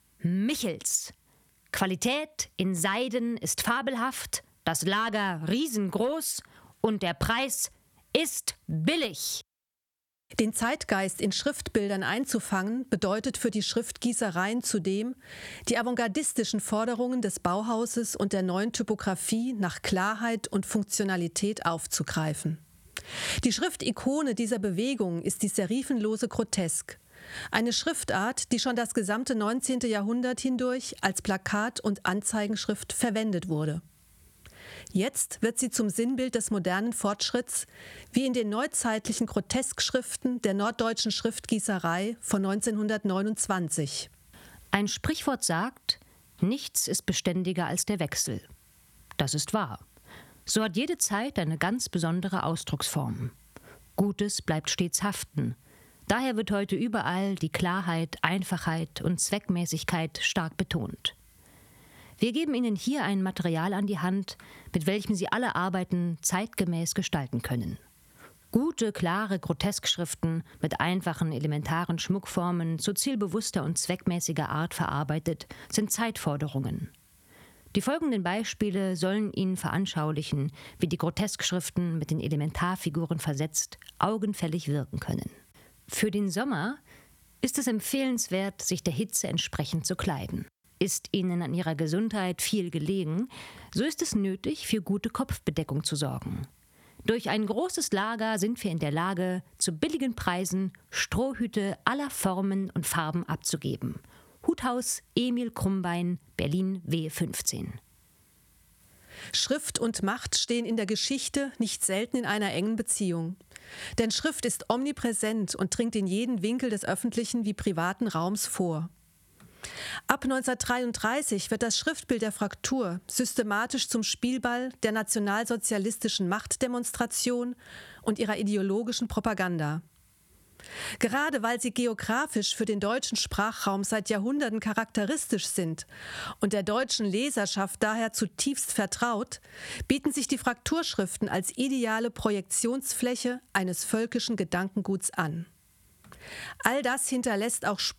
Michels. Qualität in Seiden ist fabelhaft, das Lager riesengroß und der Preis ist billig. Den Zeitgeist in Schriftbildern einzufangen, bedeutet für die Schriftgießereien zudem, die avantgardistischen Forderungen des Bauhauses und der neuen Typografie nach Klarheit und Funktionalität aufzugreifen. Die Schriftikone dieser Bewegung ist die serifenlose Grotesk. Eine Schriftart, die schon das gesamte 19. Jahrhundert hindurch als Plakat und Anzeigenschrift verwendet wurde. Jetzt wird sie zum Sinnbild des modernen Fortschritts, wie in den neuzeitlichen Groteskschriften der norddeutschen Schriftgießerei von 1929. Ein Sprichwort sagt: Nichts ist beständiger als der Wechsel. Das ist wahr. So hat jede Zeit eine ganz besondere Ausdrucksform. Gutes bleibt stets haften. Daher wird heute überall die Klarheit, Einfachheit und Zweckmäßigkeit stark betont. Wir geben Ihnen hier ein Material an die Hand, mit welchem Sie alle Arbeiten zeitgemäß gestalten können. Gute, klare Groteskschriften mit einfachen, elementaren Schmuckformen zu zielbewusster und zweckmäßiger Art verarbeitet sind Zeitforderungen. Die folgenden Beispiele sollen Ihnen veranschaulichen, wie die Groteskschriften mit den Elementarfiguren versetzt augenfällig wirken können. Für den Sommer ist es empfehlenswert, sich der Hitze entsprechend zu kleiden. Ist Ihnen an Ihrer Gesundheit viel gelegen, so ist es nötig, für gute Kopfbedeckung zu sorgen. Durch ein großes Lager sind wir in der Lage, zu billigen Preisen Strohhüte aller Formen und Farben abzugeben. Huthaus, Emil Krumbein, Berlin W15. Schrift und Macht stehen in der Geschichte nicht selten in einer engen Beziehung. Denn Schrift ist omnipräsent und dringt in jeden Winkel des öffentlichen wie privaten Raums vor. Ab 1933 wird das Schriftbild der Fraktur systematisch zum Spielball der nationalsozialistischen Machtdemonstration und ihrer ideologischen Propaganda. Gerade weil sie geografisch für den deutschen Sprachraum seit Jahrhunderten charakteristisch sind und der deutschen Leserschaft daher zutiefst vertraut, bieten sich die Frakturschriften als ideale Projektionsfläche eines völkischen Gedankenguts an. All das hinterlässt auch